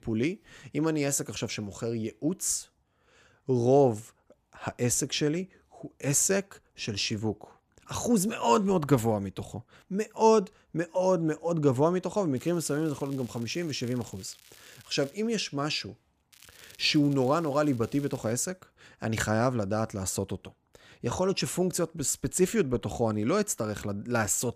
אם אני עסק עכשיו שמוכר ייעוץ, רוב העסק שלי הוא עסק של שיווק. אחוז מאוד מאוד גבוה מתוכו. מאוד מאוד מאוד גבוה מתוכו, במקרים מסוימים זה יכול להיות גם 50 ו-70 אחוז. עכשיו, אם יש משהו... שהוא נורא נורא ליבתי בתוך העסק, אני חייב לדעת לעשות אותו. יכול להיות שפונקציות ספציפיות בתוכו אני לא אצטרך לעשות